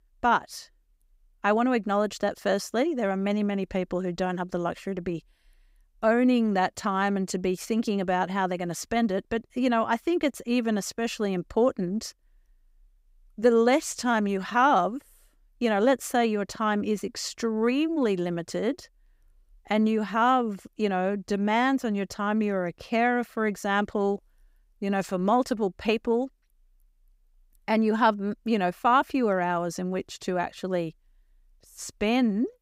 but I want to acknowledge that. Firstly, there are many many people who don't have the luxury to be owning that time and to be thinking about how they're going to spend it. But you know I think it's even especially important. The less time you have, you know, let's say your time is extremely limited, and you have you know demands on your time. You are a carer, for example. You know, for multiple people, and you have, you know, far fewer hours in which to actually